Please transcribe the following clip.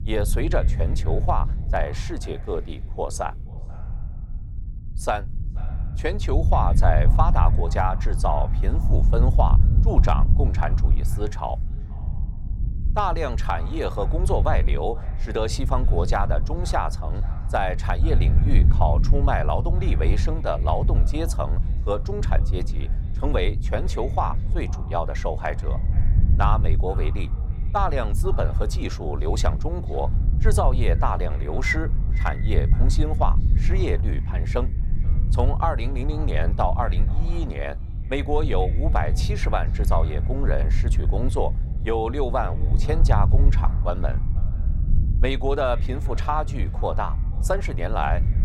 也随着全球化在世界各地扩散。三，全球化在发达国家制造贫富分化，助长共产主义思潮。大量产业和工作外流，使得西方国家的中下层在产业领域靠出卖劳动力为生的劳动阶层和中产阶级成为全球化最主要的受害者。拿美国为例，大量资本和技术流向中国，制造业大量流失，产业空心化，失业率攀升。从二零零零年到二零一一年，美国有五百七十万制造业工人失去工作，有六万五千家工厂关门，美国的贫富差距扩大。三十年来